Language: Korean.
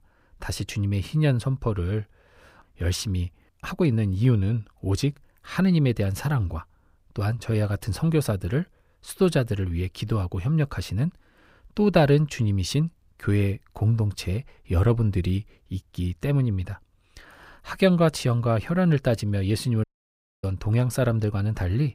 다시 주님의 희년 선포를 열심히 하고 있는 이유는 오직 하느님에 대한 사랑과 또한 저희와 같은 성교사들을 수도자들을 위해 기도하고 협력하시는 또 다른 주님이신 교회 공동체 여러분들이 있기 때문입니다 학연과 지연과 혈연을 따지며 예수님을 배척하던 동양 사람들과는 달리